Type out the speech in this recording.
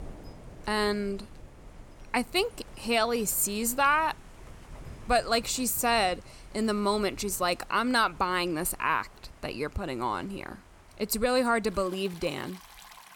And I think Haley sees that. But like she said in the moment, she's like, I'm not buying this act that you're putting on here. It's really hard to believe Dan,